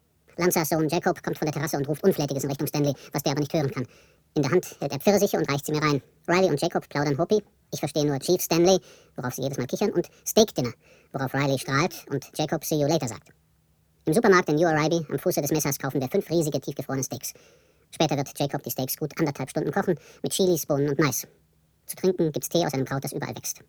lansas sohn jacob kommt von der terrasse und ruft unflätiges in richtung stanley, was der aber nicht hören kann. In der Hand hält er Pfirsiche und reicht sie mir rein. Riley und Jacob plaudern Hopi. Ich verstehe nur Chief Stanley, worauf sie jedes Mal kichern, und Steak-Dinner, worauf Riley strahlt und Jacob See You Later sagt. Im Supermarkt in New Orleans, am Fuße des Messers, kaufen wir fünf riesige, tiefgefrorene Steaks. Später wird Jacob die Steaks gut anderthalb Stunden kochen, mit Chilis, Bohnen und Mais. Zu trinken gibt's Tee aus einem Kraut, das überall wächst.